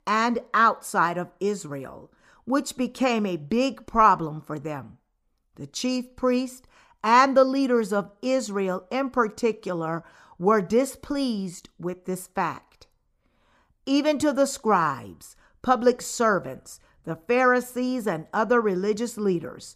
and outside of israel which became a big problem for them the chief priest and the leaders of israel in particular were displeased with this fact even to the scribes, public servants, the Pharisees, and other religious leaders,